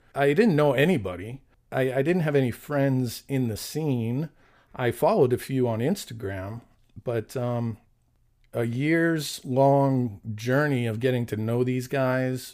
i didn't know anybody I, I didn't have any friends in the scene i followed a few on instagram but um a years long journey of getting to know these guys